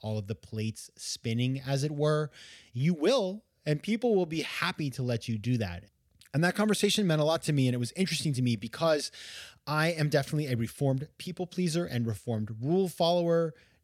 all of the plates spinning as it were, you will and people will be happy to let you do that. And that conversation meant a lot to me and it was interesting to me because i am definitely a reformed people pleaser and reformed rule follower.